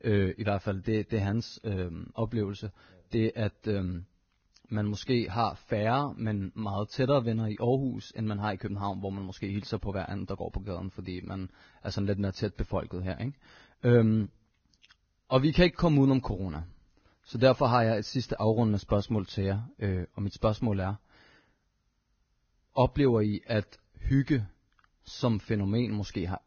øh, i hvert fald det, det er hans øh, oplevelse. Det er, at øh, man måske har færre, men meget tættere venner i Aarhus, end man har i København, hvor man måske hilser på hver anden, der går på gaden, fordi man er sådan lidt mere tæt befolket her. Ikke? Øh, og vi kan ikke komme udenom corona. Så derfor har jeg et sidste afrundende spørgsmål til jer. Øh, og mit spørgsmål er, oplever I, at hygge som fænomen måske har